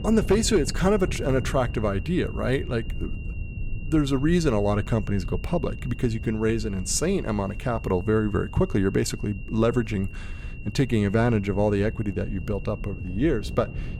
on the face of it, it's kind of an attractive idea, right? Like there's a reason a lot of companies go public because you can raise an insane amount of capital very, very quickly. You're basically leveraging and taking advantage of all the equity that you built up over the years, but